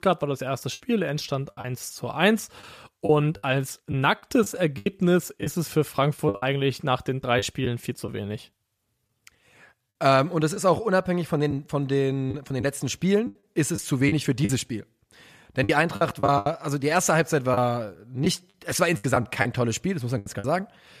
war das erste Spiel, entstand Endstand 1 zu 1. Und als nacktes Ergebnis ist es für Frankfurt eigentlich nach den drei Spielen viel zu wenig. Ähm, und es ist auch unabhängig von den, von, den, von den letzten Spielen, ist es zu wenig für dieses Spiel. Denn die Eintracht war, also die erste Halbzeit war nicht, es war insgesamt kein tolles Spiel, das muss man ganz klar sagen.